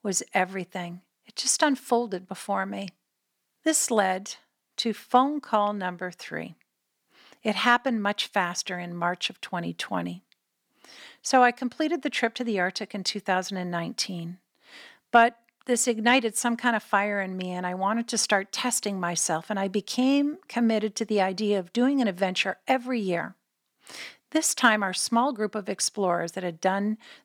was everything. It just unfolded before me this led to phone call number 3 it happened much faster in march of 2020 so i completed the trip to the arctic in 2019 but this ignited some kind of fire in me and i wanted to start testing myself and i became committed to the idea of doing an adventure every year this time our small group of explorers that had done